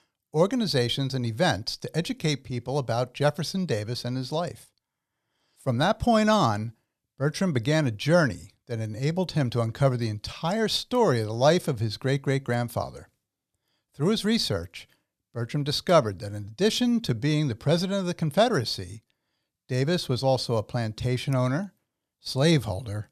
organizations, and events to educate people about Jefferson Davis and his life. From that point on, Bertram began a journey that enabled him to uncover the entire story of the life of his great great grandfather. Through his research, Bertram discovered that in addition to being the president of the Confederacy, Davis was also a plantation owner, slaveholder,